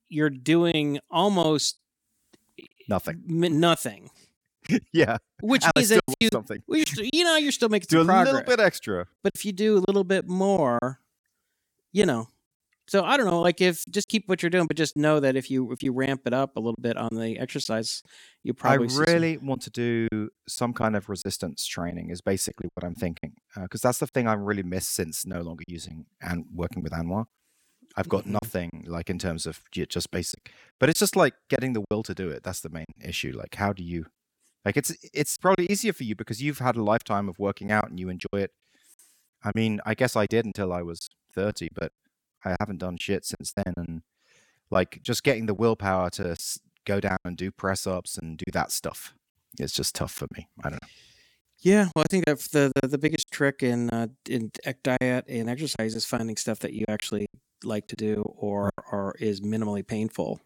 you're doing almost nothing nothing yeah, which and means I still that if you, something. Well, still, you know, you're still making do a progress. a little bit extra, but if you do a little bit more, you know, so I don't know. Like if just keep what you're doing, but just know that if you if you ramp it up a little bit on the exercise, you probably. I system. really want to do some kind of resistance training. Is basically what I'm thinking because uh, that's the thing i have really missed since no longer using and working with Anwar. I've got mm-hmm. nothing like in terms of just basic, but it's just like getting the will to do it. That's the main issue. Like, how do you? Like it's it's probably easier for you because you've had a lifetime of working out and you enjoy it. I mean, I guess I did until I was thirty, but I haven't done shit since then. And like just getting the willpower to go down and do press ups and do that stuff is just tough for me. I don't know. Yeah, well, I think that the the, the biggest trick in uh, in diet and exercise is finding stuff that you actually like to do or right. or is minimally painful.